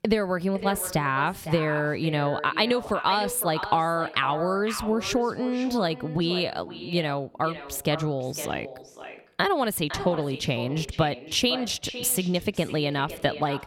they're working with less staff they're you know i, I know for us like our hours were shortened like we uh, you know our schedules like i don't want to say totally changed but changed significantly enough that